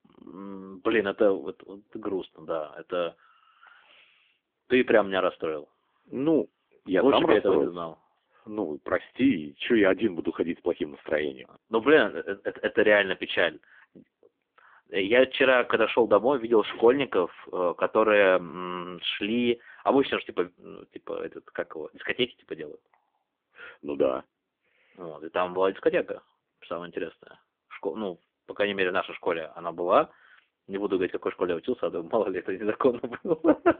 блин, это вот, вот грустно, да, это, ты прям меня расстроил. Ну, я Лучше сам расстроился. я этого не знал ну, прости, что я один буду ходить с плохим настроением. Ну, блин, это, реально печаль. Я вчера, когда шел домой, видел школьников, которые шли... Обычно же, типа, ну, типа этот, как его, дискотеки типа делают. Ну да. Вот, и там была дискотека, самое интересное. Школ... Ну, по крайней мере, в нашей школе она была. Не буду говорить, в какой школе я учился, а то, мало ли, это незаконно было.